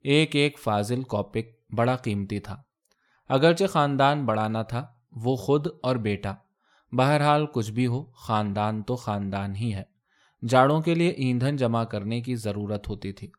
ایک فاضل کاپک بڑا قیمتی تھا اگرچہ خاندان بڑھانا تھا وہ خود اور بیٹا بہرحال کچھ بھی ہو خاندان تو خاندان ہی ہے جاڑوں کے لیے ایندھن جمع کرنے کی ضرورت ہوتی تھی